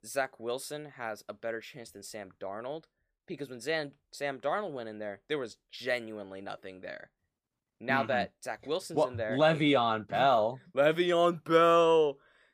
Zach Wilson has a better chance than Sam Darnold because when Sam Sam Darnold went in there, there was genuinely nothing there. Now mm-hmm. that Zach Wilson's well, in there, Le'Veon he, Bell, Le'Veon Bell.